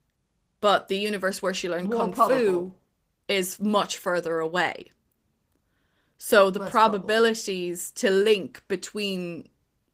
but the universe where she learned More kung probable. fu is much further away. So, the Best probabilities probable. to link between